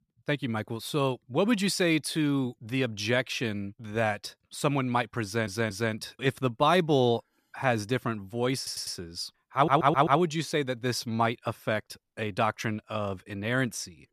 Thank you, Michael. So, what would you say to the objection that someone might present if the Bible has different voices? How would you say that this might affect a doctrine of inerrancy